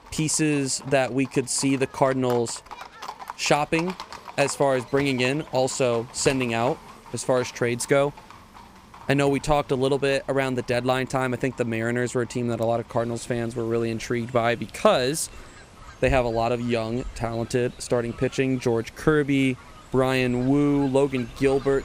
pieces that we could see the cardinals shopping as far as bringing in also sending out as far as trades go i know we talked a little bit around the deadline time i think the mariners were a team that a lot of cardinals fans were really intrigued by because they have a lot of young, talented starting pitching. George Kirby, Brian Wu, Logan